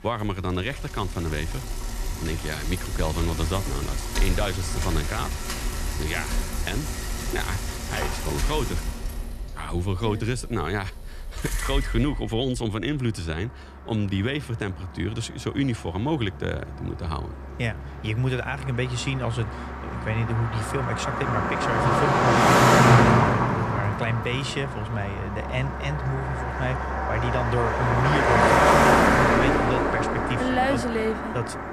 warmer dan de rechterkant van de wever. En denk je, uh, microkelvin, wat is dat nou? Dat is het 1000ste van een graad. Nou, ja, en, ja, hij is gewoon groter. Ja, hoeveel groter is het? Nou ja, groot genoeg voor ons om van invloed te zijn. Om die wevertemperatuur dus zo uniform mogelijk te, te moeten houden. Ja, je moet het eigenlijk een beetje zien als het... Ik weet niet hoe die film exact is maar Pixar heeft een film gewa- gemaakt... Waar, waar een klein beestje, volgens mij de end, end movie volgens mij, waar die dan door een mier door gras heen loopt. Je moet het een beetje van dat perspectief een zien. Dat, dat,